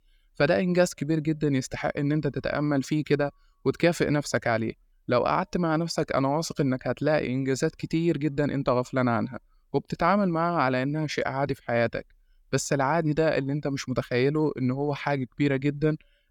فده انجاز كبير جدا يستحق ان انت تتامل فيه كده وتكافئ نفسك عليه لو قعدت مع نفسك انا واثق انك هتلاقي انجازات كتير جدا انت غفلان عنها وبتتعامل معاها على إنها شيء عادي في حياتك بس العادي ده اللي أنت مش متخيله إن هو حاجة كبيرة جدا